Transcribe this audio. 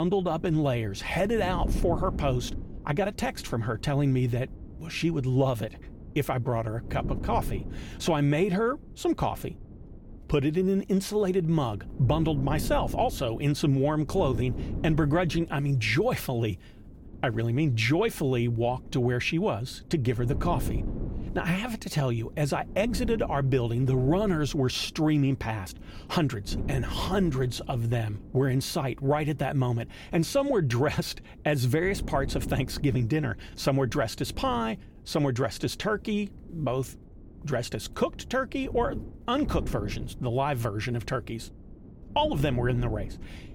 up in layers headed out for her post i got a text from her telling me that well she would love it if i brought her a cup of coffee so i made her some coffee. Put it in an insulated mug, bundled myself also in some warm clothing, and begrudging, I mean joyfully, I really mean joyfully, walked to where she was to give her the coffee. Now, I have to tell you, as I exited our building, the runners were streaming past. Hundreds and hundreds of them were in sight right at that moment, and some were dressed as various parts of Thanksgiving dinner. Some were dressed as pie, some were dressed as turkey, both dressed as cooked turkey or Uncooked versions, the live version of turkeys. All of them were in the race.